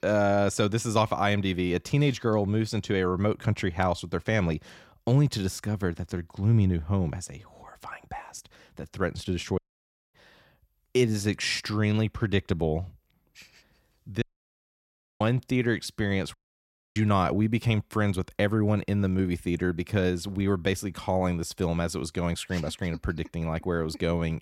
so this is off of imdb a teenage girl moves into a remote country house with their family only to discover that their gloomy new home has a horrifying past that threatens to destroy it is extremely predictable this one theater experience kid you not we became friends with everyone in the movie theater because we were basically calling this film as it was going screen by screen and predicting like where it was going